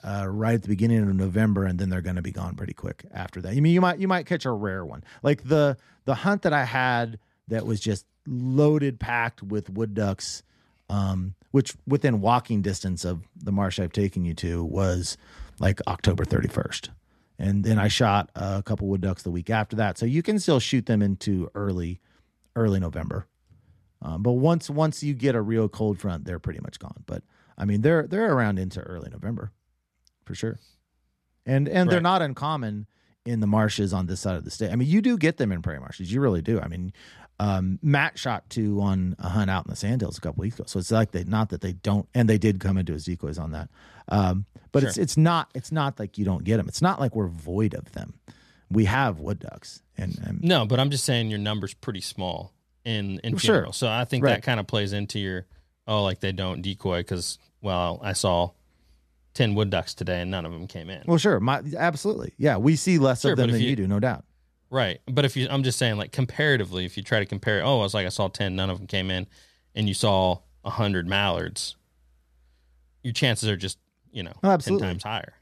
uh, right at the beginning of November, and then they're going to be gone pretty quick after that. You I mean you might you might catch a rare one? Like the the hunt that I had that was just loaded packed with wood ducks. Um, which within walking distance of the marsh i've taken you to was like october 31st and then i shot a couple of wood ducks the week after that so you can still shoot them into early early november um, but once once you get a real cold front they're pretty much gone but i mean they're they're around into early november for sure and and right. they're not uncommon in the marshes on this side of the state, I mean, you do get them in prairie marshes. You really do. I mean, um, Matt shot two on a hunt out in the sandhills a couple weeks ago. So it's like they, not that they don't, and they did come into a decoys on that. Um, but sure. it's, it's not it's not like you don't get them. It's not like we're void of them. We have wood ducks and, and no, but I'm just saying your numbers pretty small in in sure. Funeral. So I think right. that kind of plays into your oh, like they don't decoy because well, I saw. Ten wood ducks today, and none of them came in. Well, sure, my absolutely, yeah. We see less sure, of them than if you, you do, no doubt. Right, but if you, I'm just saying, like comparatively, if you try to compare, oh, I was like, I saw ten, none of them came in, and you saw hundred mallards. Your chances are just, you know, oh, ten times higher.